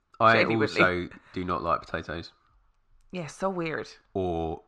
um, I also do not like potatoes yeah so weird or